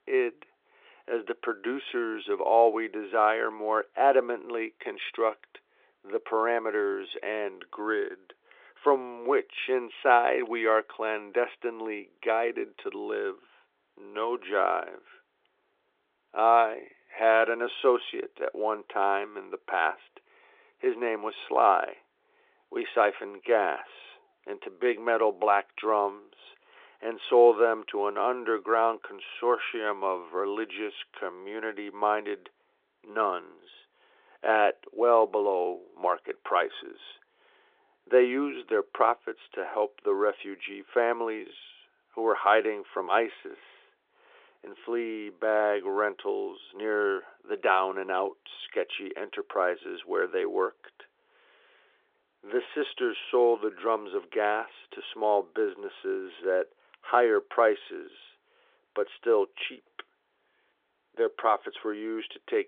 id, as the producers of all we desire more adamantly construct the parameters and grid. From which inside we are clandestinely guided to live, no jive. I had an associate at one time in the past, his name was Sly. We siphoned gas into big metal black drums and sold them to an underground consortium of religious community minded nuns at well below market prices they used their profits to help the refugee families who were hiding from isis and flea bag rentals near the down and out sketchy enterprises where they worked. the sisters sold the drums of gas to small businesses at higher prices but still cheap their profits were used to